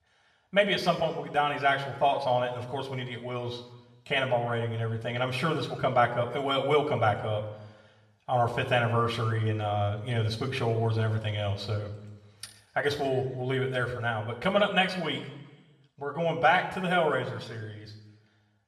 – maybe at some point we'll get Donnie's actual thoughts on it. And, of course, we need to get Will's cannonball rating and everything. And I'm sure this will come back up – it will come back up on our fifth anniversary and, uh, you know, the Spook Show Awards and everything else. So I guess we'll, we'll leave it there for now. But coming up next week, we're going back to the Hellraiser series.